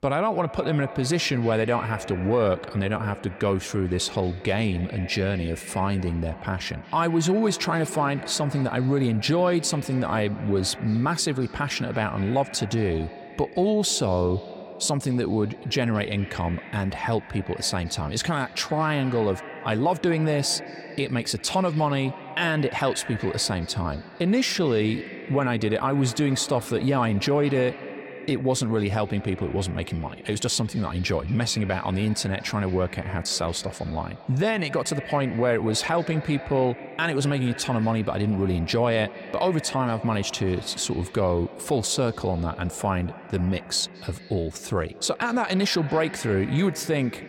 but i don't want to put them in a position where they don't have to work and they don't have to go through this whole game and journey of finding their passion i was always Trying to find something that I really enjoyed, something that I was massively passionate about and loved to do, but also something that would generate income and help people at the same time. It's kind of that triangle of I love doing this, it makes a ton of money, and it helps people at the same time. Initially, when I did it, I was doing stuff that, yeah, I enjoyed it. It wasn't really helping people. It wasn't making money. It was just something that I enjoyed messing about on the internet, trying to work out how to sell stuff online. Then it got to the point where it was helping people and it was making a ton of money, but I didn't really enjoy it. But over time, I've managed to sort of go full circle on that and find the mix of all three. So at that initial breakthrough, you would think,